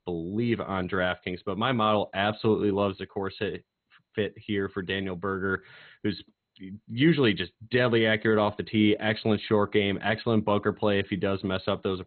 believe on DraftKings. But my model absolutely loves the course hit, fit here for Daniel Berger, who's Usually just deadly accurate off the tee, excellent short game, excellent bunker play if he does mess up those